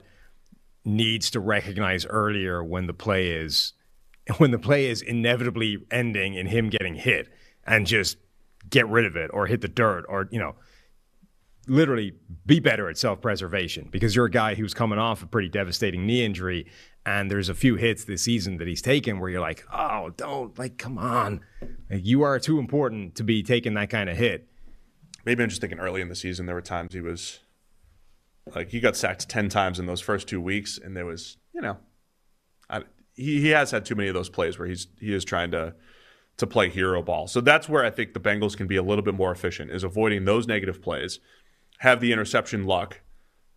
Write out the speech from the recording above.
needs to recognize earlier when the play is when the play is inevitably ending in him getting hit and just get rid of it or hit the dirt or you know. Literally, be better at self-preservation because you're a guy who's coming off a pretty devastating knee injury, and there's a few hits this season that he's taken where you're like, oh, don't like, come on, like, you are too important to be taking that kind of hit. Maybe I'm just thinking early in the season. There were times he was like, he got sacked ten times in those first two weeks, and there was, you know, I, he he has had too many of those plays where he's he is trying to to play hero ball. So that's where I think the Bengals can be a little bit more efficient is avoiding those negative plays have the interception luck